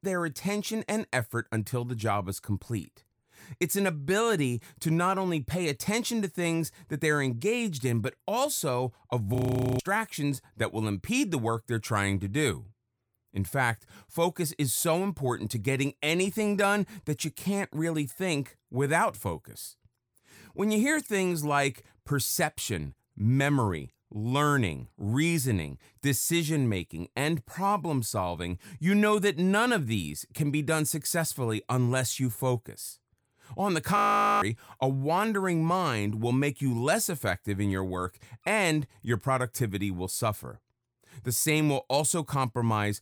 their attention and effort until the job is complete. It's an ability to not only pay attention to things that they're engaged in, but also avoid distractions that will impede the work they're trying to do. In fact, focus is so important to getting anything done that you can't really think without focus. When you hear things like perception, memory, learning, reasoning, decision making, and problem solving, you know that none of these can be done successfully unless you focus. On the contrary, a wandering mind will make you less effective in your work and your productivity will suffer. The same will also compromise